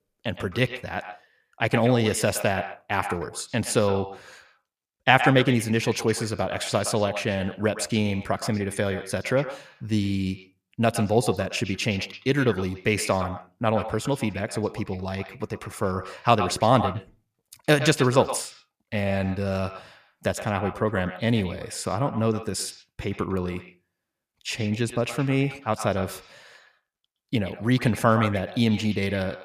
and predict that. I can only assess that afterwards. And so after making these initial choices about exercise selection, rep scheme, proximity to failure, etc., the nuts and bolts of that should be changed iteratively based on not only personal feedback so what people like what they prefer how they responded uh, just the results and uh, that's kind of how we program anyway so i don't know that this paper really changes much for me outside of you know reconfirming that emg data